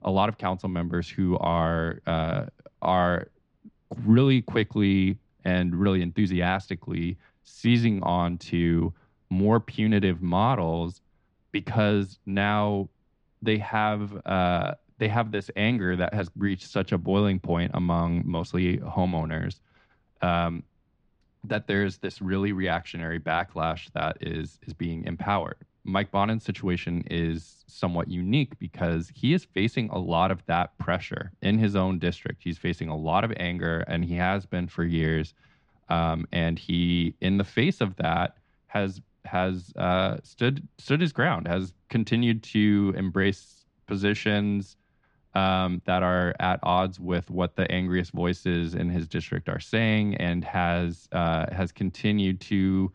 a lot of council members who are uh, are really quickly and really enthusiastically seizing on to, more punitive models, because now they have uh, they have this anger that has reached such a boiling point among mostly homeowners, um, that there's this really reactionary backlash that is is being empowered. Mike Bonin's situation is somewhat unique because he is facing a lot of that pressure in his own district. He's facing a lot of anger, and he has been for years. Um, and he, in the face of that, has has uh, stood stood his ground. Has continued to embrace positions um, that are at odds with what the angriest voices in his district are saying, and has uh, has continued to